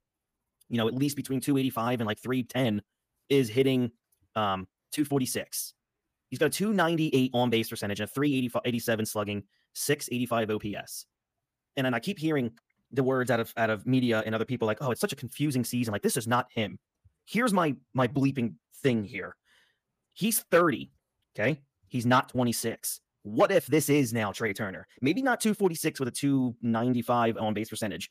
you know, at least between two eighty five and like three ten, is hitting um two forty six. He's got a two ninety eight on base percentage and a 387 slugging, six eighty five OPS. And then I keep hearing the words out of out of media and other people like, "Oh, it's such a confusing season. Like this is not him." Here's my my bleeping thing here. He's 30. Okay? He's not 26. What if this is now Trey Turner? Maybe not 246 with a 295 on base percentage.